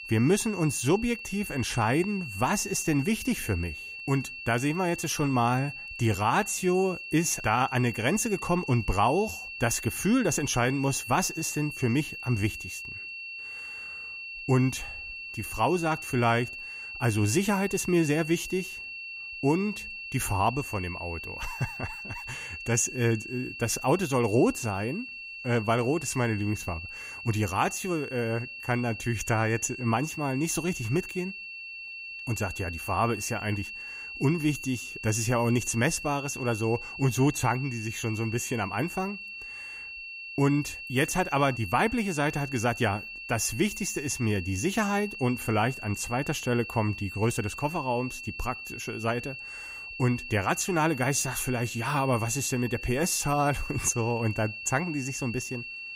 Wir müssen uns subjektiv entscheiden, was ist denn wichtig für mich? Und da sehen wir jetzt schon mal, die Ratio ist da an eine Grenze gekommen und braucht das Gefühl, das entscheiden muss, was ist denn für mich am wichtigsten? Und die Frau sagt vielleicht, also Sicherheit ist mir sehr wichtig und die Farbe von dem Auto. Das, das Auto soll rot sein. Weil Rot ist meine Lieblingsfarbe und die Ratio äh, kann natürlich da jetzt manchmal nicht so richtig mitgehen und sagt ja die Farbe ist ja eigentlich unwichtig das ist ja auch nichts Messbares oder so und so zanken die sich schon so ein bisschen am Anfang und jetzt hat aber die weibliche Seite hat gesagt ja das Wichtigste ist mir die Sicherheit und vielleicht an zweiter Stelle kommt die Größe des Kofferraums die praktische Seite und der rationale Geist sagt vielleicht ja, aber was ist denn mit der PS-Zahl und so? Und dann zanken die sich so ein bisschen.